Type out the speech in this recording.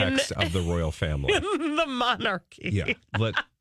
in, of the royal family. In the monarchy. Yeah. Let,